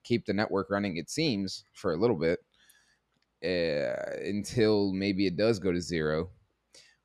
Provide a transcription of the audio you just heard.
keep the network running, it seems, for a little bit uh, until maybe it does go to zero.